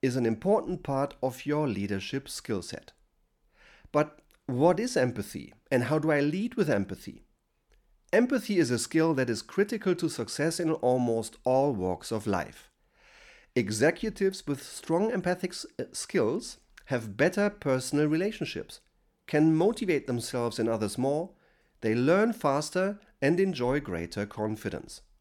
is an important part of your leadership skill set. But what is empathy and how do I lead with empathy? Empathy is a skill that is critical to success in almost all walks of life. Executives with strong empathic skills have better personal relationships, can motivate themselves and others more. They learn faster and enjoy greater confidence.